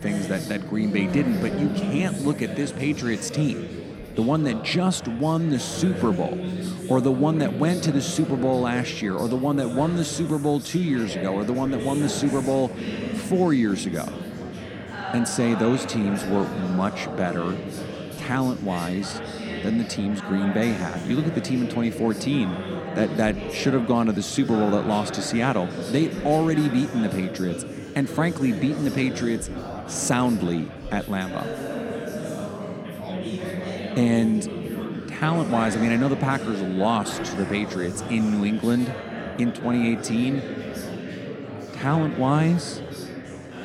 things that, that Green Bay didn't, but you can't look at this Patriots team, the one that just won the Super Bowl, or the one that went to the Super Bowl last year, or the one that won the Super Bowl two years ago, or the one that won the Super Bowl four years ago, and say those teams were much better talent wise. Than the teams Green Bay had. You look at the team in 2014 that, that should have gone to the Super Bowl that lost to Seattle. They'd already beaten the Patriots and, frankly, beaten the Patriots soundly at Lambeau. And talent-wise, I mean, I know the Packers lost to the Patriots in New England in 2018. Talent-wise,